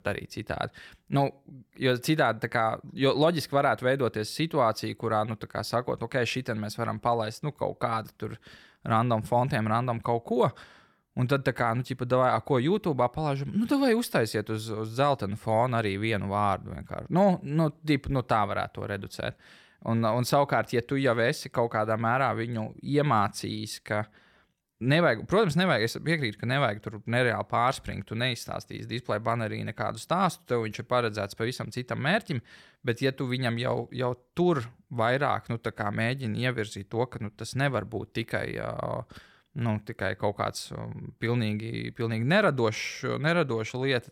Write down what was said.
darīt citādi? Nu, jo citādi kā, jo loģiski varētu veidoties situācija, kurā nu, sakot, ok, šī mēs varam palaist nu, kaut kādu tam random fontu, random kaut ko. Un tad, kā jau nu, te kaut kādā veidā, ap ko YouTube apgāžam, nu, tādu ieteicienu uz, uz zelta nu fonāla, arī vienu vārdu vienkārši. Nu, nu, ķipa, nu tā varētu to reducēt. Un, un savukārt, ja tu jau esi kaut kādā mērā viņu iemācījis, ka, nevajag, protams, piekrītu, ka nevajag tur nereāli pārspringti, tu neizstāstīsi displeja bannerī kādu stāstu, tad viņš ir paredzēts pavisam citam mērķim. Bet, ja tu viņam jau, jau tur vairāk nu, kā, mēģini ievirzīt to, ka nu, tas nevar būt tikai. Nu, tikai kaut kāda ļoti neradoša lieta,